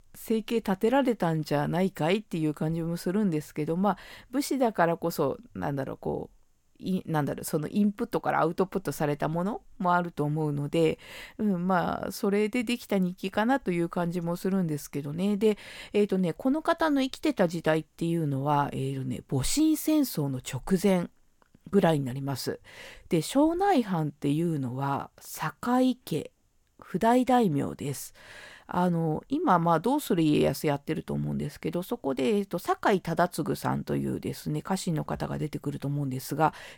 整形立てられたんじゃないかいっていう感じもするんですけどまあ武士だからこそ何だろうこうなんだろうそのインプットからアウトプットされたものもあると思うので、うん、まあそれでできた日記かなという感じもするんですけどねでえっ、ー、とねこの方の生きてた時代っていうのは、えーね、戊辰戦争の直前ぐらいになります。で庄内藩っていうのは堺家。不代大,大名です。あの今まあどうする家康やってると思うんですけどそこでえっと堺忠継さんというですね家臣の方が出てくると思うんですがえ